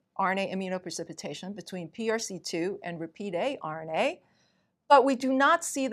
RNA immunoprecipitation, between PRC2 and repeat A RNA, but we do not see